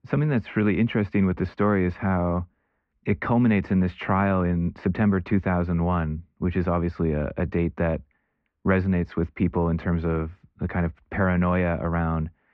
something that's really interesting with the story is how it culminates in this trial in september 2001 which is obviously a, a date that resonates with people in terms of the kind of paranoia around